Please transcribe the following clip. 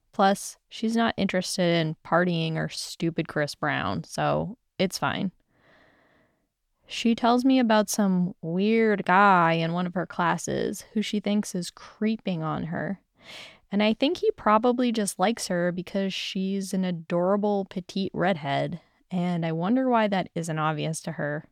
Plus, she's not interested in partying or stupid Chris Brown, so it's fine. She tells me about some weird guy in one of her classes who she thinks is creeping on her, and I think he probably just likes her because she's an adorable petite redhead. And I wonder why that isn't obvious to her,